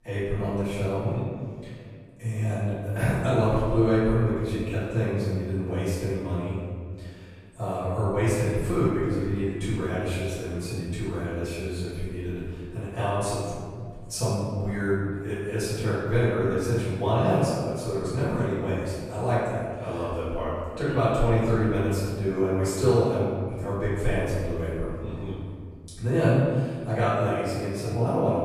apron on the show mm-hmm. And I loved Blue Apron because you'd get things and you didn't waste any money uh, or waste any food. Because if you needed two radishes, they would send you two radishes. If you needed an ounce of some weird esoteric vinegar, they sent you one ounce of it. So there was never any waste. I like that. I love that part. It took yeah. about 20, 30 minutes to do. And we still am, are big fans of Blue Apron. hmm. Then I got lazy and said, "Well, I don't want to